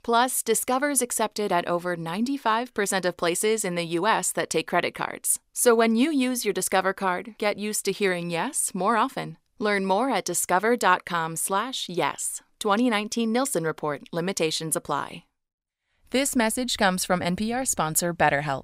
Plus, Discover is accepted at over 95% of places in the U.S. that take credit cards. So when you use your Discover card, get used to hearing yes more often. Learn more at discover.com slash yes. 2019 Nielsen Report. Limitations apply. This message comes from NPR sponsor